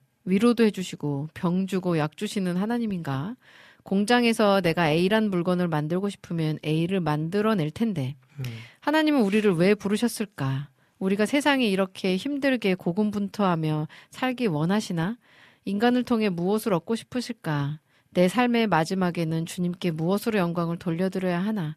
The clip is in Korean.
위로도 해주시고 병 주고 약 주시는 하나님인가? 공장에서 내가 A란 물건을 만들고 싶으면 A를 만들어낼 텐데 음. 하나님은 우리를 왜 부르셨을까? 우리가 세상에 이렇게 힘들게 고군분투하며 살기 원하시나? 인간을 통해 무엇을 얻고 싶으실까? 내 삶의 마지막에는 주님께 무엇으로 영광을 돌려드려야 하나?